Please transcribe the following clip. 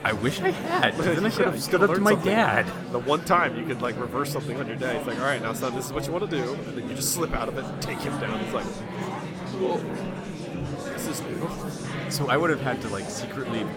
I wish I had because then I could have yeah, stood could up have to my something. dad. The one time you could like reverse something on your day, it's like, all right, now son, this is what you want to do, and then you just slip out of it and take him down. He's like, oh, this is new. So I would have had to like secretly have